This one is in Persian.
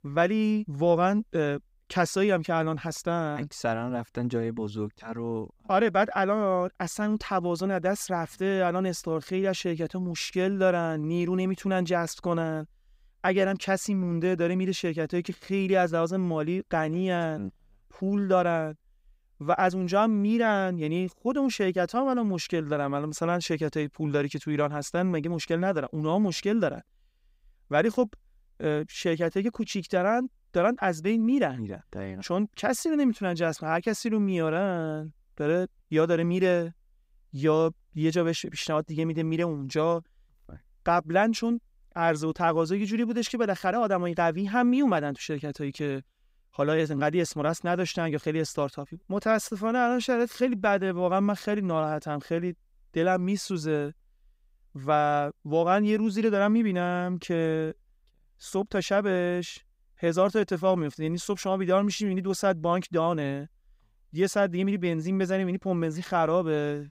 ولی واقعا کسایی هم که الان هستن اکثرا رفتن جای بزرگتر و آره بعد الان اصلا اون توازن از دست رفته الان خیلی از شرکت ها مشکل دارن نیرو نمیتونن جذب کنن اگر هم کسی مونده داره میره شرکت هایی که خیلی از لحاظ مالی غنین پول دارن و از اونجا میرن یعنی خود اون شرکت ها الان مشکل دارن الان مثلا شرکت پولداری که تو ایران هستن مگه مشکل ندارن اونها مشکل دارن. ولی خب شرکت که کوچیک دارن،, دارن از بین میرن. میرن. دقیقا. چون کسی رو نمیتونن جذب، هر کسی رو میارن، داره یا داره میره یا یه جا بهش پیشنهاد دیگه میده میره اونجا. قبلا چون عرضه و تقاضا یه جوری بودش که بالاخره آدمای قوی هم میومدن تو شرکت هایی که حالا اینقدی اسم راست نداشتن یا خیلی استارتاپی. متاسفانه الان شرکت خیلی بده واقعا من خیلی ناراحتم، خیلی دلم میسوزه. و واقعا یه روزی رو دارم میبینم که صبح تا شبش هزار تا اتفاق میفته یعنی صبح شما بیدار میشیم میبینی دو ساعت بانک دانه یه ساعت دیگه میری بنزین بزنیم یعنی بنزین خرابه